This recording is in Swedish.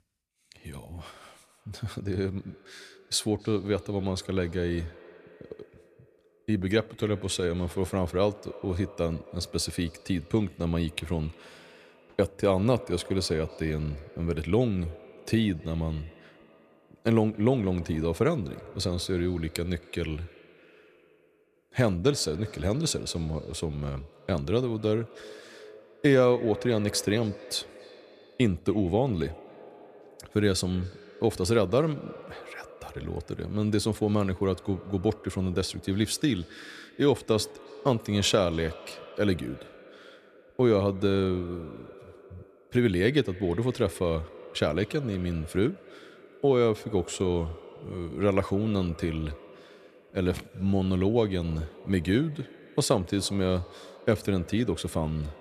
Ja... Det är svårt att veta vad man ska lägga i, i begreppet höll jag på säga. man får framför framförallt att hitta en, en specifik tidpunkt när man gick från ett till annat. Jag skulle säga att det är en, en väldigt lång tid när man en lång, lång lång tid av förändring. Och sen så är det olika nyckelhändelser, nyckelhändelser som, som ändrade. Och där är jag återigen extremt inte ovanlig. för det som... Oftast räddar, räddar, det låter det, men det som får människor att gå, gå bort ifrån en destruktiv livsstil är oftast antingen kärlek eller Gud. Och jag hade privilegiet att både få träffa kärleken i min fru och jag fick också relationen till, eller monologen med Gud. Och samtidigt som jag efter en tid också fann